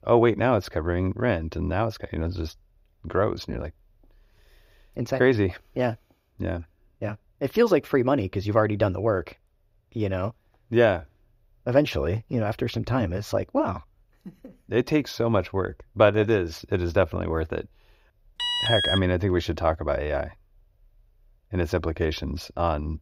oh wait now it's covering rent and now it's, you know, it's just gross and you're like fact, crazy yeah yeah yeah it feels like free money because you've already done the work you know yeah eventually you know after some time it's like wow it takes so much work but it is it is definitely worth it heck i mean i think we should talk about ai and its implications on